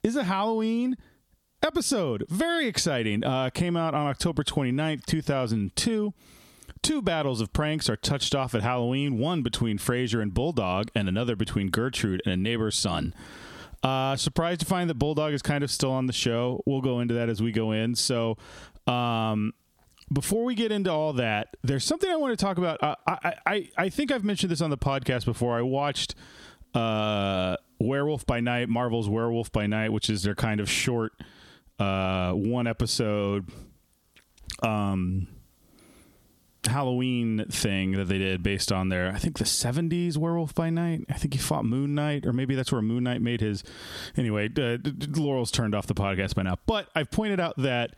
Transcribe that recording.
is a halloween episode. very exciting. Uh, came out on october 29th, 2002. two battles of pranks are touched off at halloween, one between Fraser and bulldog and another between gertrude and a neighbor's son. Uh, surprised to find that bulldog is kind of still on the show. we'll go into that as we go in. so um, before we get into all that, there's something i want to talk about. I, I, I, I think i've mentioned this on the podcast before. i watched uh, Werewolf by Night Marvel's Werewolf by Night which is their kind of short uh one episode um Halloween thing that they did based on their I think the 70s Werewolf by Night I think he fought Moon Knight or maybe that's where Moon Knight made his anyway uh, d- d- Laurel's turned off the podcast by now but I've pointed out that